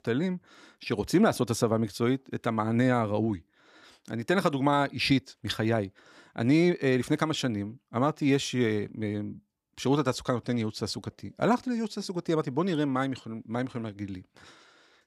שרוצים לעשות הסבה מקצועית את המענה הראוי. אני אתן לך דוגמה אישית מחיי. אני לפני כמה שנים אמרתי יש... שירות התעסוקה נותן ייעוץ תעסוקתי. הלכתי לייעוץ תעסוקתי, אמרתי, בוא נראה מה הם יכולים להגיד לי.